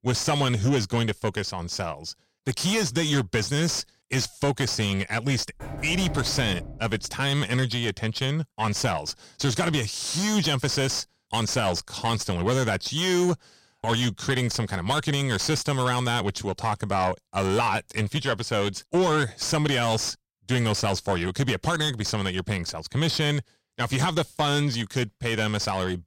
with someone who is going to focus on sales. The key is that your business is focusing at least 80% of its time energy attention on sales. So there's got to be a huge emphasis on sales constantly, whether that's you or you creating some kind of marketing or system around that, which we'll talk about a lot in future episodes, or somebody else doing those sales for you. It could be a partner, it could be someone that you're paying sales commission. Now if you have the funds, you could pay them a salary,